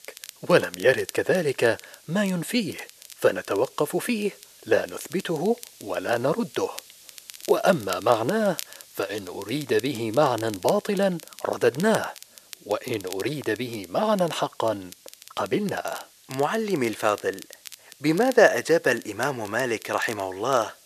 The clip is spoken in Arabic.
ولم يرد كذلك ما ينفيه، فنتوقف فيه لا نثبته ولا نرده، واما معناه فان اريد به معنى باطلا رددناه. وان اريد به معنى حقا قبلناه معلم الفاضل بماذا اجاب الامام مالك رحمه الله